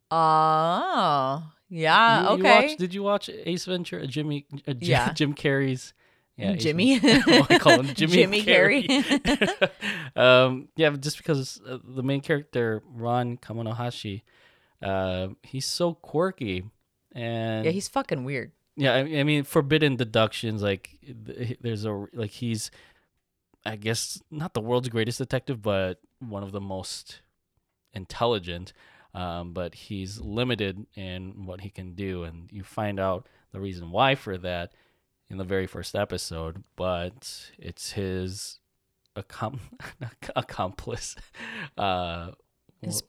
oh uh, yeah you, you okay. watched, did you watch ace ventura jimmy uh, jim, yeah. jim carrey's yeah, Jimmy. Been, I call him Jimmy Jimmy, Harry. um, yeah, but just because uh, the main character Ron Kamonohashi, uh, he's so quirky, and yeah, he's fucking weird. Yeah, I, I mean, forbidden deductions. Like, there's a like he's, I guess, not the world's greatest detective, but one of the most intelligent. Um, but he's limited in what he can do, and you find out the reason why for that. In the very first episode, but it's his accompl- accomplice, uh, his